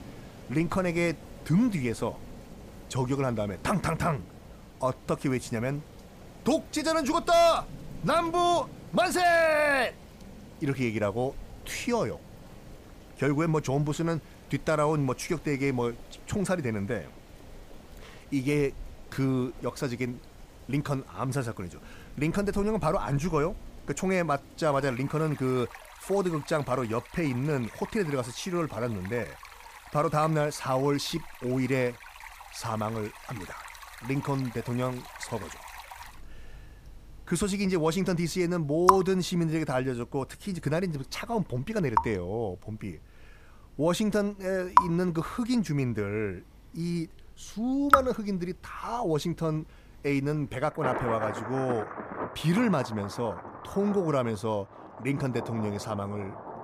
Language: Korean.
링컨에게 등 뒤에서 저격을 한 다음에 탕탕탕! 어떻게 외치냐면, 독재자는 죽었다! 남부 만세! 이렇게 얘기를 하고 튀어요. 결국엔 뭐 존부스는 뒤따라온 뭐 추격대에게 뭐 총살이 되는데, 이게 그 역사적인 링컨 암살 사건이죠. 링컨 대통령은 바로 안 죽어요? 그 총에 맞자마자 링컨은 그 포드극장 바로 옆에 있는 호텔에 들어가서 치료를 받았는데, 바로 다음날 4월 15일에 사망을 합니다. 링컨 대통령 서거죠. 그 소식이 이제 워싱턴 DC에는 모든 시민들에게 다 알려졌고 특히 그날인 차가운 봄비가 내렸대요. 봄비. 워싱턴에 있는 그 흑인 주민들 이 수많은 흑인들이 다 워싱턴에 있는 백악관 앞에 와가지고 비를 맞으면서 통곡을 하면서 링컨 대통령의 사망을